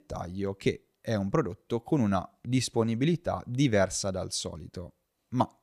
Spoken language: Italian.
che è un prodotto con una disponibilità diversa dal solito. Ma